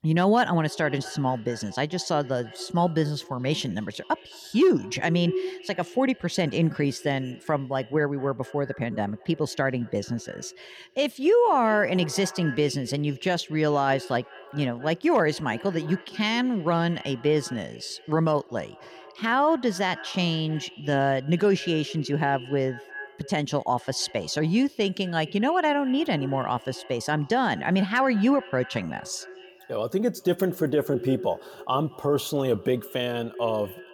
you know what? I want to start a small business. I just saw the small business formation numbers are up huge. I mean, it's like a 40% increase then from like where we were before the pandemic, people starting businesses. If you are an existing business and you've just realized, like, you know, like yours, Michael, that you can run a business remotely, how does that change the negotiations you have with potential office space are you thinking like you know what i don't need any more office space i'm done i mean how are you approaching this yeah, well, i think it's different for different people i'm personally a big fan of